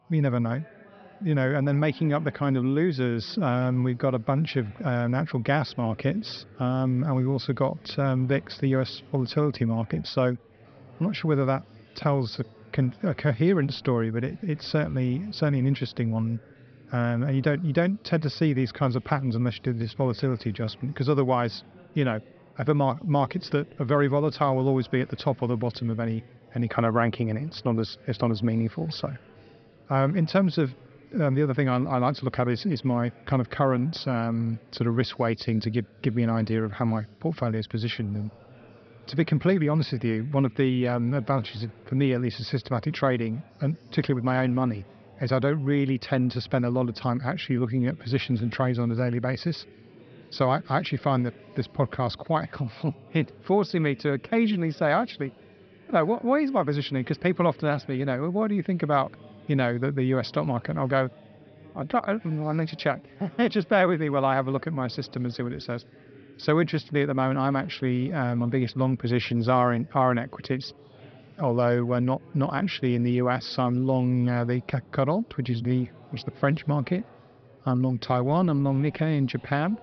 You never know. You know and then, making up the kind of losers, um, we've got a bunch of uh, natural gas markets. Um, and we've also got um, VIX, the US volatility market. So, I'm not sure whether that tells a, con- a coherent story, but it, it's certainly, certainly an interesting one. Um, and you don't, you don't tend to see these kinds of patterns unless you do this volatility adjustment because otherwise, you know, I mar- markets that are very volatile will always be at the top or the bottom of any any kind of ranking it, and it's not as meaningful. So um, in terms of um, the other thing I, I like to look at is, is my kind of current um, sort of risk weighting to give, give me an idea of how my portfolio is positioned. And to be completely honest with you, one of the um, advantages for me, at least is systematic trading, and particularly with my own money, is I don't really tend to spend a lot of time actually looking at positions and trades on a daily basis. So I, I actually find that this podcast quite a helpful in forcing me to occasionally say, "Actually, you know, what, what is my positioning?" Because people often ask me, "You know, well, what do you think about you know the, the U.S. stock market?" And I'll go, "I I'll I'll need to check. Just bear with me while I have a look at my system and see what it says." So, interestingly, at the moment, I'm actually um, my biggest long positions are in are in equities. Although we're not, not actually in the US, I'm long uh, the CACADOT, which is the what's the French market. I'm long Taiwan. I'm long Nikkei in Japan.